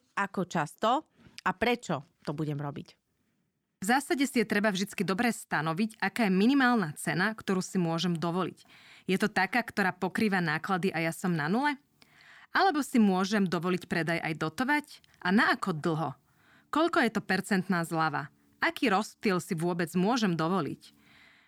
ako často a prečo to budem robiť. V zásade si je treba vždy dobre stanoviť, aká je minimálna cena, ktorú si môžem dovoliť. Je to taká, ktorá pokrýva náklady a ja som na nule? Alebo si môžem dovoliť predaj aj dotovať a na ako dlho? Koľko je to percentná zľava? Aký rozptyl si vôbec môžem dovoliť?